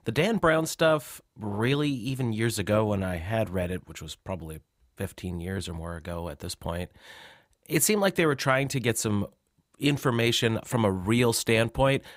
the Dan Brown stuff, really, even years ago when I had read it, which was probably 15 years or more ago at this point, it seemed like they were trying to get some information from a real standpoint